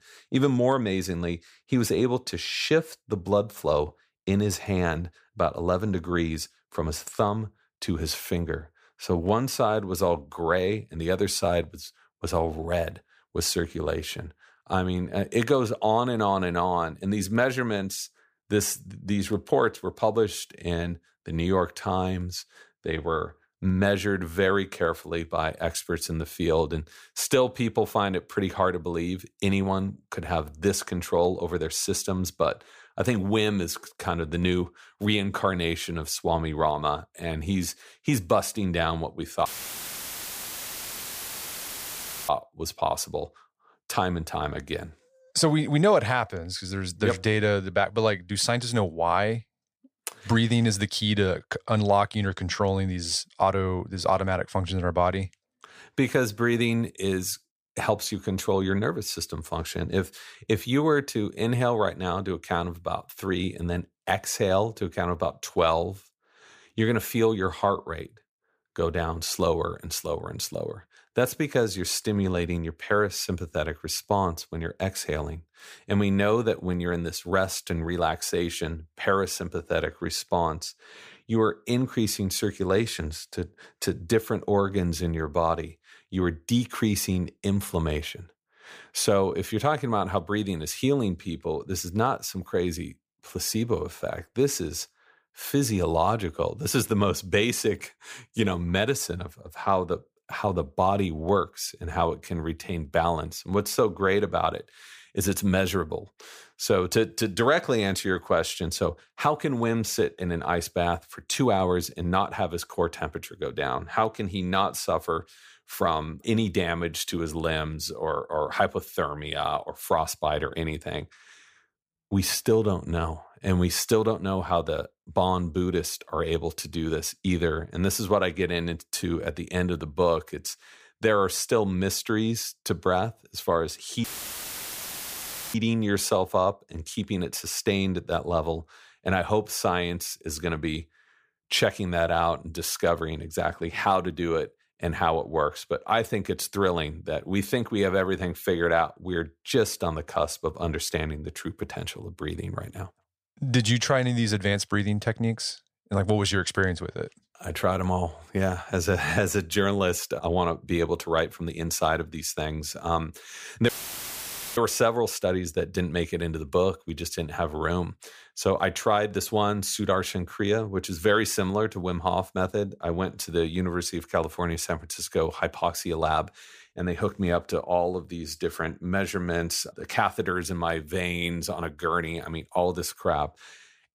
even more amazingly he was able to shift the blood flow in his hand about 11 degrees from his thumb to his finger so one side was all gray and the other side was was all red with circulation I mean, it goes on and on and on. And these measurements, this, these reports were published in the New York Times. They were measured very carefully by experts in the field. And still, people find it pretty hard to believe anyone could have this control over their systems. But I think Wim is kind of the new reincarnation of Swami Rama. And he's, he's busting down what we thought was possible time and time again. So we we know it happens because there's there's yep. data the back, but like do scientists know why breathing is the key to unlocking or controlling these auto these automatic functions in our body? Because breathing is helps you control your nervous system function. If if you were to inhale right now to a count of about three and then exhale to a count of about twelve, you're gonna feel your heart rate go down slower and slower and slower that's because you're stimulating your parasympathetic response when you're exhaling and we know that when you're in this rest and relaxation parasympathetic response you are increasing circulations to, to different organs in your body you are decreasing inflammation so if you're talking about how breathing is healing people this is not some crazy placebo effect this is physiological this is the most basic you know medicine of, of how the how the body works and how it can retain balance, and what's so great about it is it's measurable so to to directly answer your question, so how can Wim sit in an ice bath for two hours and not have his core temperature go down? How can he not suffer from any damage to his limbs or or hypothermia or frostbite or anything? we still don't know, and we still don't know how the bond buddhist are able to do this either and this is what i get into at the end of the book it's there are still mysteries to breath as far as heating yourself up and keeping it sustained at that level and i hope science is going to be checking that out and discovering exactly how to do it and how it works but i think it's thrilling that we think we have everything figured out we're just on the cusp of understanding the true potential of breathing right now did you try any of these advanced breathing techniques and like what was your experience with it i tried them all yeah as a as a journalist i want to be able to write from the inside of these things um there were several studies that didn't make it into the book we just didn't have room so i tried this one sudarshan kriya which is very similar to wim hof method i went to the university of california san francisco hypoxia lab and they hooked me up to all of these different measurements the catheters in my veins on a gurney i mean all this crap